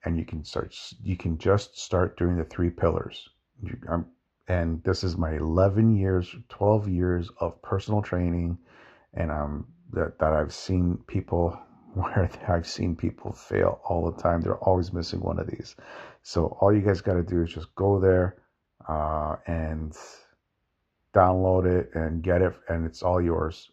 and you can start. You can just start doing the three pillars. You, I'm, and this is my eleven years, twelve years of personal training, and um, that that I've seen people where I've seen people fail all the time. They're always missing one of these. So all you guys got to do is just go there Uh, and. Download it and get it, and it's all yours.